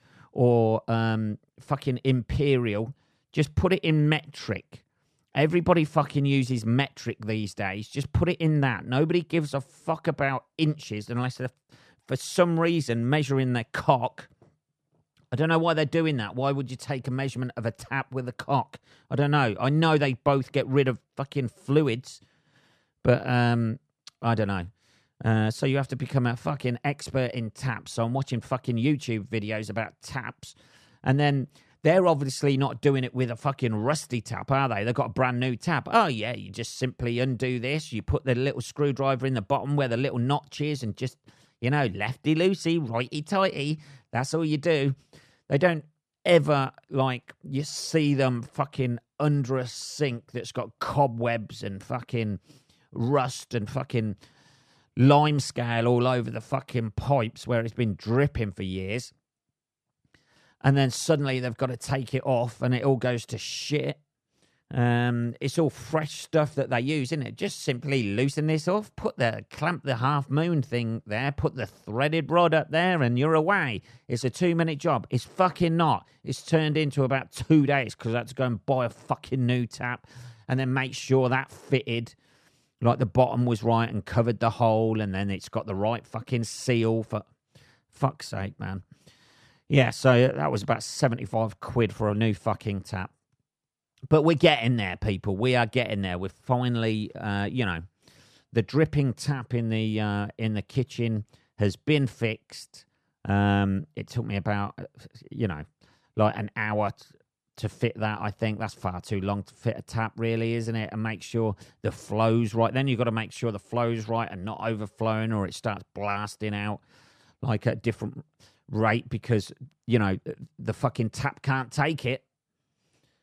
or um fucking imperial. Just put it in metric. Everybody fucking uses metric these days. Just put it in that. Nobody gives a fuck about inches unless they're for some reason measuring their cock. I don't know why they're doing that. Why would you take a measurement of a tap with a cock? I don't know. I know they both get rid of fucking fluids. But um I don't know. Uh so you have to become a fucking expert in taps. So I'm watching fucking YouTube videos about taps. And then they're obviously not doing it with a fucking rusty tap, are they? They've got a brand new tap. Oh yeah, you just simply undo this. You put the little screwdriver in the bottom where the little notches and just you know, lefty loosey, righty tighty. That's all you do. They don't ever, like, you see them fucking under a sink that's got cobwebs and fucking rust and fucking lime scale all over the fucking pipes where it's been dripping for years. And then suddenly they've got to take it off and it all goes to shit. Um it's all fresh stuff that they use, isn't it? Just simply loosen this off, put the clamp the half moon thing there, put the threaded rod up there, and you're away. It's a two minute job. It's fucking not. It's turned into about two days because I had to go and buy a fucking new tap and then make sure that fitted like the bottom was right and covered the hole, and then it's got the right fucking seal for fuck's sake, man. Yeah, so that was about 75 quid for a new fucking tap but we're getting there people we are getting there we're finally uh you know the dripping tap in the uh in the kitchen has been fixed um it took me about you know like an hour to fit that i think that's far too long to fit a tap really isn't it and make sure the flows right then you've got to make sure the flows right and not overflowing or it starts blasting out like a different rate because you know the fucking tap can't take it